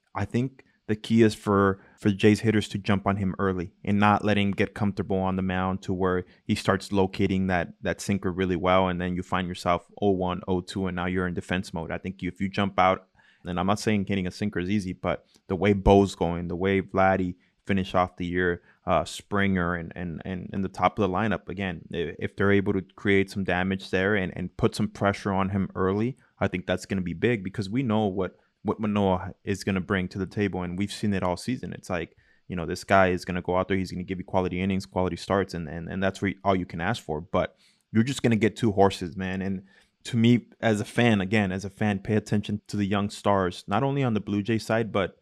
i think the key is for, for jay's hitters to jump on him early and not let him get comfortable on the mound to where he starts locating that, that sinker really well and then you find yourself 0-1-0-2 and now you're in defense mode i think if you jump out and i'm not saying getting a sinker is easy but the way bo's going the way Vladdy... Finish off the year, uh springer and and and in the top of the lineup again. If they're able to create some damage there and and put some pressure on him early, I think that's going to be big because we know what what Manoa is going to bring to the table and we've seen it all season. It's like you know this guy is going to go out there, he's going to give you quality innings, quality starts, and and and that's where all you can ask for. But you're just going to get two horses, man. And to me, as a fan, again as a fan, pay attention to the young stars, not only on the Blue Jay side, but.